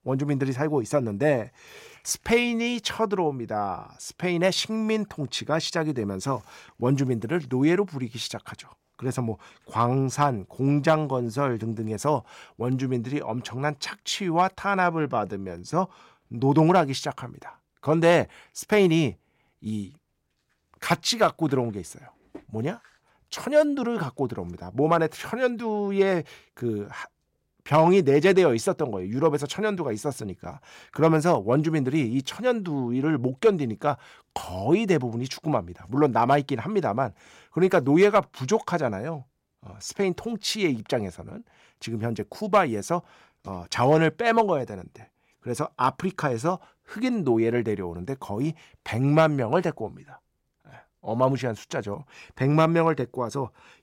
원주민들이 살고 있었는데 스페인이 쳐들어옵니다. 스페인의 식민 통치가 시작이 되면서 원주민들을 노예로 부리기 시작하죠. 그래서 뭐, 광산, 공장 건설 등등에서 원주민들이 엄청난 착취와 탄압을 받으면서 노동을 하기 시작합니다. 그런데 스페인이 이, 같이 갖고 들어온 게 있어요. 뭐냐? 천연두를 갖고 들어옵니다. 몸 안에 천연두의 그, 병이 내재되어 있었던 거예요. 유럽에서 천연두가 있었으니까 그러면서 원주민들이 이 천연두를 못 견디니까 거의 대부분이 죽음합니다 물론 남아 있긴 합니다만, 그러니까 노예가 부족하잖아요. 어, 스페인 통치의 입장에서는 지금 현재 쿠바에서 어, 자원을 빼먹어야 되는데 그래서 아프리카에서 흑인 노예를 데려오는데 거의 100만 명을 데리고 옵니다. 어마무시한 숫자죠. 100만 명을 데리고 와서